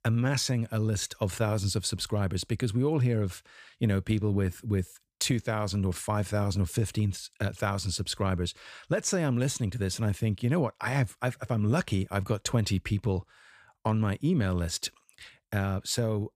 amassing a list of thousands of subscribers because we all hear of you know people with with 2000 or 5000 or 15000 uh, subscribers let's say i'm listening to this and i think you know what i have I've, if i'm lucky i've got 20 people on my email list uh, so